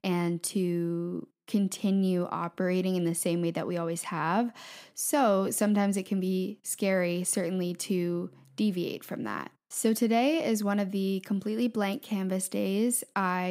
and to. Continue operating in the same way that we always have. So sometimes it can be scary, certainly, to deviate from that. So today is one of the completely blank canvas days. I